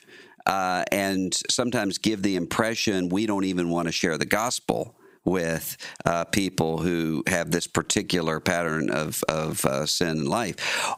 and sometimes give the impression we don't even want to share the gospel with uh, people who have this particular pattern of, of uh, sin in life.